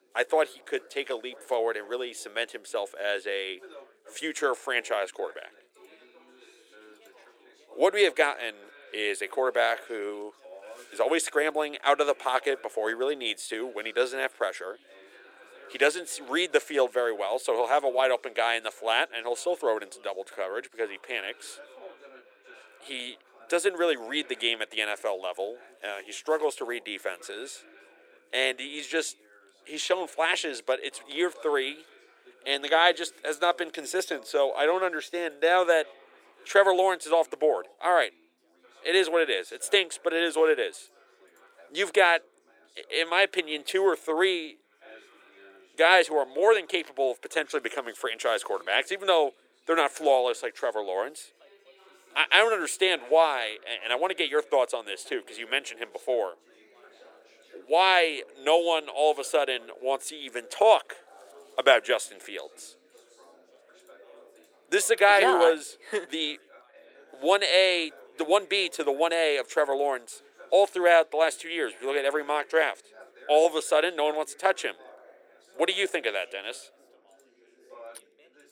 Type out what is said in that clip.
I thought he could take a leap forward and really cement himself as a future franchise quarterback. What we have gotten is a quarterback who is always scrambling out of the pocket before he really needs to when he doesn't have pressure. He doesn't read the field very well, so he'll have a wide open guy in the flat and he'll still throw it into double coverage because he panics. He doesn't really read the game at the NFL level. Uh, he struggles to read defenses, and he's just. He's shown flashes, but it's year three, and the guy just has not been consistent. So I don't understand now that Trevor Lawrence is off the board. All right. It is what it is. It stinks, but it is what it is. You've got, in my opinion, two or three guys who are more than capable of potentially becoming franchise quarterbacks, even though they're not flawless like Trevor Lawrence. I don't understand why. And I want to get your thoughts on this, too, because you mentioned him before. Why no one all of a sudden wants to even talk about Justin Fields. This is a guy yeah. who was the 1A, the 1B to the 1A of Trevor Lawrence all throughout the last two years. If you look at every mock draft, all of a sudden no one wants to touch him. What do you think of that, Dennis?